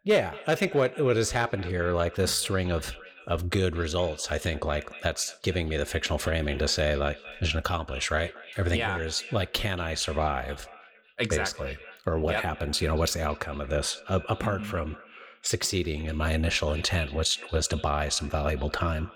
yeah, I think what, what has happened here, like this string of of good results, I think like that's giving me the fictional framing to say like, mission accomplished, right? Everything yeah. here is like, can I survive? Exactly. Or what yeah. happens? You know, what's the outcome of this? A- apart mm-hmm. from succeeding, in my initial intent was was to buy some valuable time.